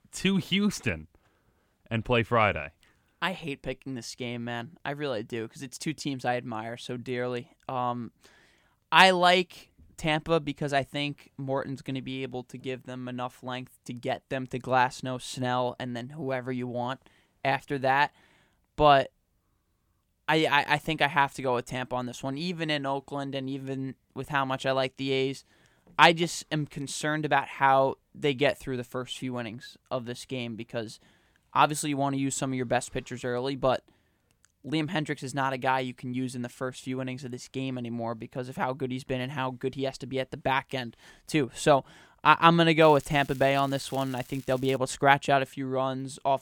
to Houston and play Friday? I hate picking this game, man. I really do because it's two teams I admire so dearly. Um I like. Tampa because I think Morton's gonna be able to give them enough length to get them to Glasnow, Snell, and then whoever you want after that. But I, I I think I have to go with Tampa on this one. Even in Oakland and even with how much I like the A's, I just am concerned about how they get through the first few innings of this game because obviously you want to use some of your best pitchers early, but Liam Hendricks is not a guy you can use in the first few innings of this game anymore because of how good he's been and how good he has to be at the back end, too. So I- I'm going to go with Tampa Bay on this one. I think they'll be able to scratch out a few runs